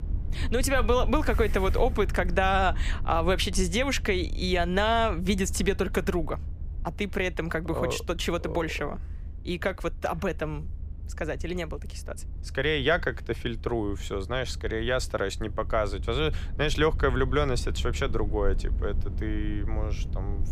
Ну, у тебя был, был какой-то вот опыт, когда вы общаетесь с девушкой, и она видит в тебе только друга, а ты при этом как бы хочешь чего-то большего. И как вот об этом сказать или не было таких ситуаций. Скорее я как-то фильтрую все, знаешь, скорее я стараюсь не показывать. Знаешь, легкая влюбленность это вообще другое, типа это ты можешь там